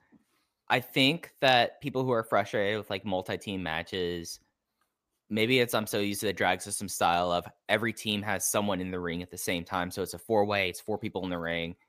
I think that people who are frustrated with like multi team matches. Maybe it's I'm so used to the drag system style of every team has someone in the ring at the same time, so it's a four way. It's four people in the ring,